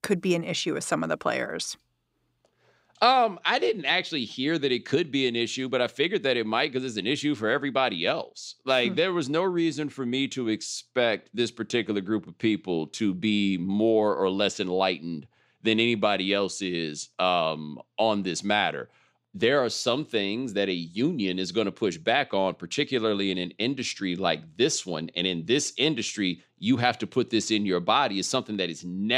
could be an issue with some of the players? Um, I didn't actually hear that it could be an issue, but I figured that it might because it's an issue for everybody else. Like, hmm. there was no reason for me to expect this particular group of people to be more or less enlightened. Than anybody else is um, on this matter. There are some things that a union is gonna push back on, particularly in an industry like this one. And in this industry, you have to put this in your body is something that is